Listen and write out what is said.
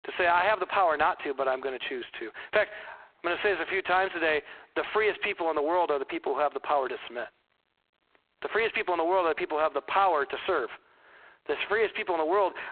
To say, I have the power not to, but I'm going to choose to. In fact, I'm going to say this a few times today the freest people in the world are the people who have the power to submit, the freest people in the world are the people who have the power to serve. The freest people in the world